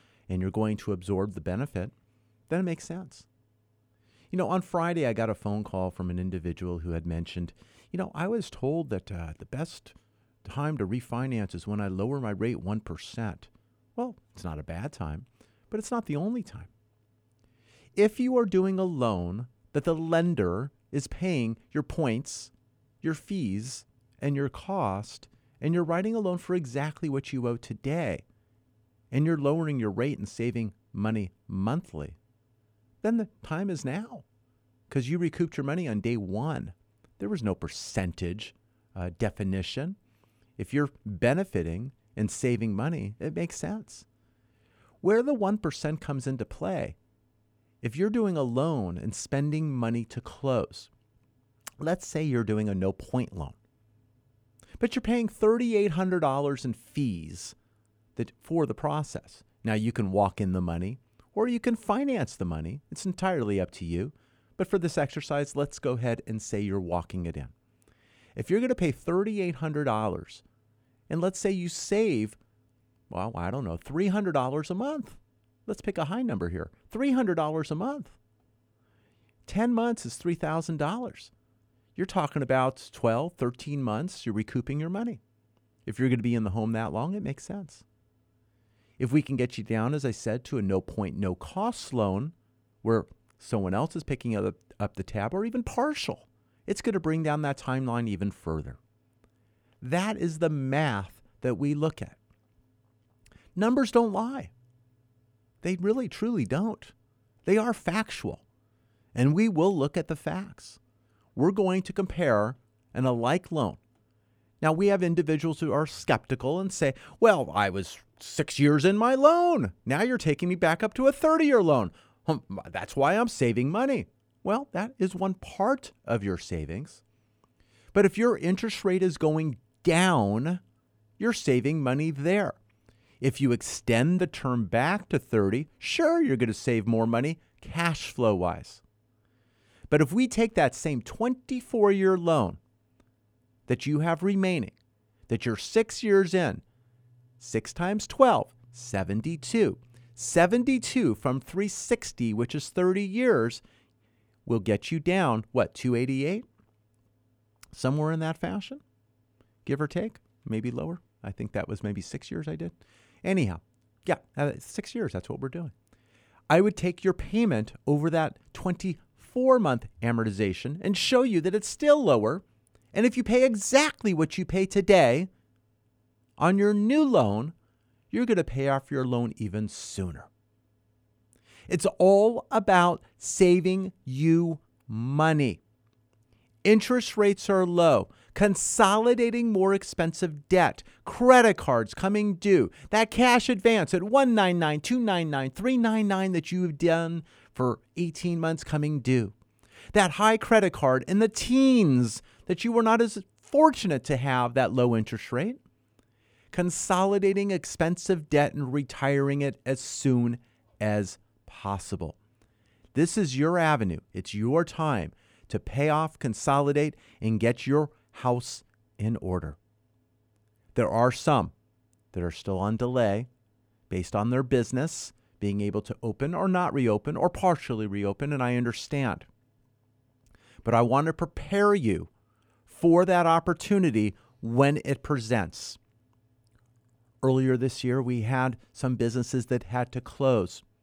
and you're going to absorb the benefit, then it makes sense. You know, on Friday, I got a phone call from an individual who had mentioned, you know, I was told that uh, the best time to refinance is when I lower my rate 1%. Well, it's not a bad time, but it's not the only time. If you are doing a loan that the lender is paying your points, your fees, and your cost, and you're writing a loan for exactly what you owe today, and you're lowering your rate and saving money monthly, then the time is now because you recouped your money on day one. There was no percentage uh, definition. If you're benefiting and saving money, it makes sense. Where the 1% comes into play, if you're doing a loan and spending money to close, let's say you're doing a no point loan. But you're paying $3,800 in fees that, for the process. Now you can walk in the money or you can finance the money. It's entirely up to you. But for this exercise, let's go ahead and say you're walking it in. If you're gonna pay $3,800 and let's say you save, well, I don't know, $300 a month, let's pick a high number here $300 a month. 10 months is $3,000. You're talking about 12, 13 months, you're recouping your money. If you're gonna be in the home that long, it makes sense. If we can get you down, as I said, to a no point, no cost loan where someone else is picking up the tab or even partial, it's gonna bring down that timeline even further. That is the math that we look at. Numbers don't lie, they really, truly don't. They are factual, and we will look at the facts. We're going to compare an alike loan. Now, we have individuals who are skeptical and say, Well, I was six years in my loan. Now you're taking me back up to a 30 year loan. That's why I'm saving money. Well, that is one part of your savings. But if your interest rate is going down, you're saving money there. If you extend the term back to 30, sure, you're going to save more money cash flow wise. But if we take that same 24 year loan that you have remaining that you're 6 years in 6 times 12 72 72 from 360 which is 30 years will get you down what 288 somewhere in that fashion give or take maybe lower I think that was maybe 6 years I did anyhow yeah 6 years that's what we're doing I would take your payment over that 20 four-month amortization and show you that it's still lower and if you pay exactly what you pay today on your new loan you're going to pay off your loan even sooner it's all about saving you money interest rates are low consolidating more expensive debt credit cards coming due that cash advance at 199 299 399 that you have done for 18 months coming due, that high credit card in the teens that you were not as fortunate to have that low interest rate, consolidating expensive debt and retiring it as soon as possible. This is your avenue, it's your time to pay off, consolidate, and get your house in order. There are some that are still on delay based on their business. Being able to open or not reopen or partially reopen, and I understand. But I want to prepare you for that opportunity when it presents. Earlier this year, we had some businesses that had to close.